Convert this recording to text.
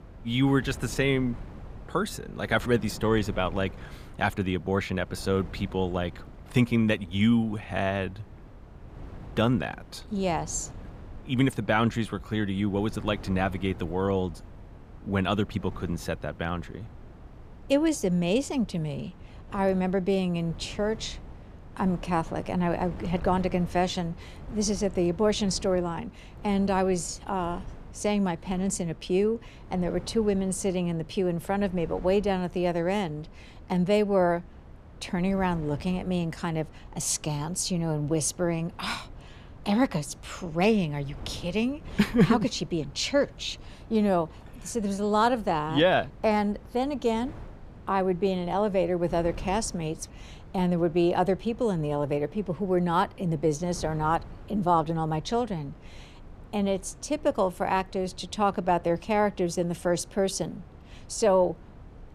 you were just the same person. Like, I've read these stories about, like, after the abortion episode, people like, Thinking that you had done that. Yes. Even if the boundaries were clear to you, what was it like to navigate the world when other people couldn't set that boundary? It was amazing to me. I remember being in church. I'm Catholic, and I, I had gone to confession. This is at the abortion storyline. And I was uh, saying my penance in a pew, and there were two women sitting in the pew in front of me, but way down at the other end, and they were. Turning around, looking at me and kind of askance, you know, and whispering, Oh, Erica's praying. Are you kidding? How could she be in church? You know, so there's a lot of that. Yeah. And then again, I would be in an elevator with other castmates, and there would be other people in the elevator, people who were not in the business or not involved in all my children. And it's typical for actors to talk about their characters in the first person. So